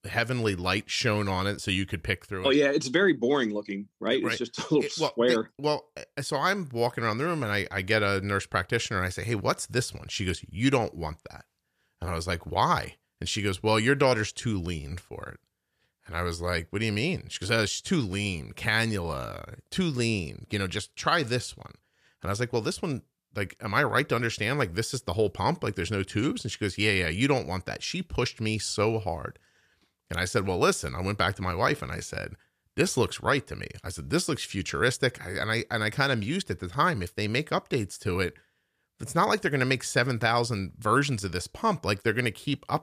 heavenly light shone on it so you could pick through oh, it. Oh, yeah. It's very boring looking, right? right. It's just a little it, well, square. They, well, so I'm walking around the room and I, I get a nurse practitioner and I say, hey, what's this one? She goes, you don't want that. And I was like, why? and she goes well your daughter's too lean for it and i was like what do you mean she goes oh, she's too lean cannula too lean you know just try this one and i was like well this one like am i right to understand like this is the whole pump like there's no tubes and she goes yeah yeah you don't want that she pushed me so hard and i said well listen i went back to my wife and i said this looks right to me i said this looks futuristic I, and i and i kind of mused at the time if they make updates to it it's not like they're going to make 7,000 versions of this pump. Like they're going to keep